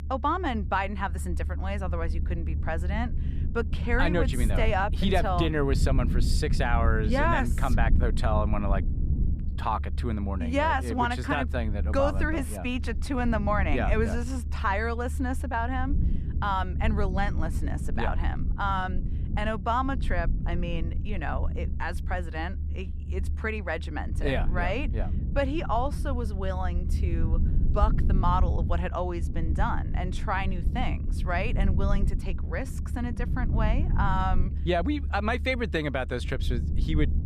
Obama and Biden have this in different ways. Otherwise, you couldn't be president. But Kerry I know what would you would stay up. He'd until... have dinner with someone for six hours yes. and then come back to the hotel and want to, like, talk at two in the morning. Yes. Want to go through but, his yeah. speech at two in the morning. Yeah, it was yeah. just this tirelessness about him. Um, and relentlessness about yeah. him. Um, An Obama trip. I mean, you know, it, as president, it, it's pretty regimented, yeah, right? Yeah, yeah. But he also was willing to buck the model of what had always been done and try new things, right? And willing to take risks in a different way. Um, yeah. We. Uh, my favorite thing about those trips was he would,